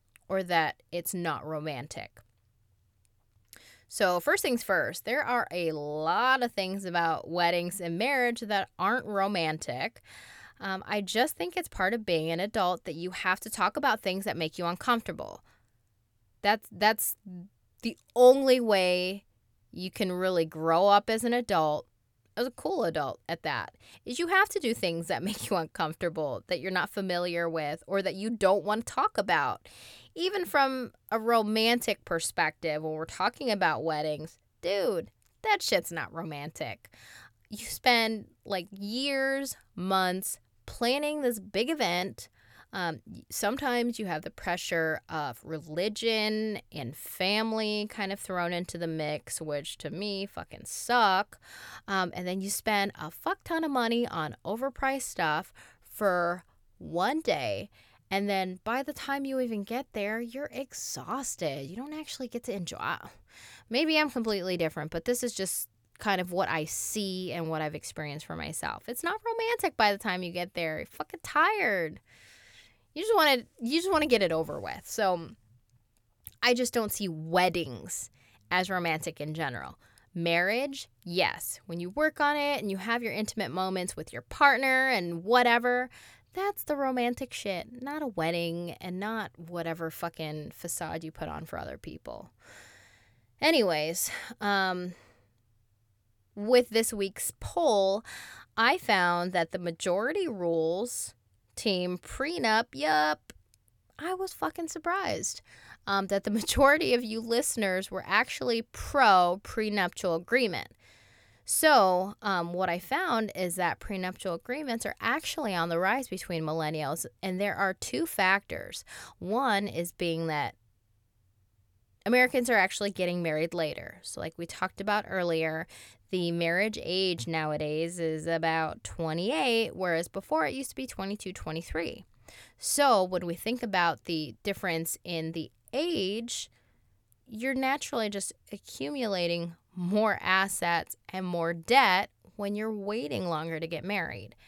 or that it's not romantic. So first things first, there are a lot of things about weddings and marriage that aren't romantic. Um, I just think it's part of being an adult that you have to talk about things that make you uncomfortable. That's that's the only way you can really grow up as an adult, as a cool adult. At that, is you have to do things that make you uncomfortable, that you're not familiar with, or that you don't want to talk about even from a romantic perspective when we're talking about weddings dude that shit's not romantic you spend like years months planning this big event um, sometimes you have the pressure of religion and family kind of thrown into the mix which to me fucking suck um, and then you spend a fuck ton of money on overpriced stuff for one day and then by the time you even get there, you're exhausted. You don't actually get to enjoy. Maybe I'm completely different, but this is just kind of what I see and what I've experienced for myself. It's not romantic by the time you get there. You're fucking tired. You just want to. You just want to get it over with. So, I just don't see weddings as romantic in general. Marriage, yes, when you work on it and you have your intimate moments with your partner and whatever. That's the romantic shit, not a wedding and not whatever fucking facade you put on for other people. Anyways, um, with this week's poll, I found that the majority rules team prenup, yep, I was fucking surprised um, that the majority of you listeners were actually pro prenuptial agreement. So, um, what I found is that prenuptial agreements are actually on the rise between millennials, and there are two factors. One is being that Americans are actually getting married later. So, like we talked about earlier, the marriage age nowadays is about 28, whereas before it used to be 22, 23. So, when we think about the difference in the age, you're naturally just accumulating more assets and more debt when you're waiting longer to get married